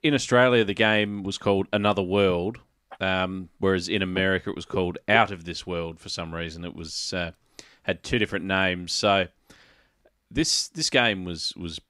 in Australia, the game was called Another World, um, whereas in America, it was called Out of This World for some reason. It was uh, had two different names. So this, this game was, was